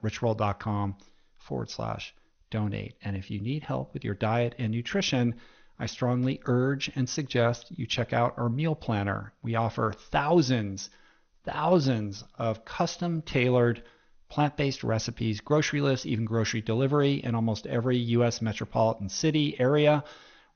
richroll.com forward slash donate. And if you need help with your diet and nutrition, I strongly urge and suggest you check out our meal planner. We offer thousands, thousands of custom tailored Plant based recipes, grocery lists, even grocery delivery in almost every US metropolitan city area.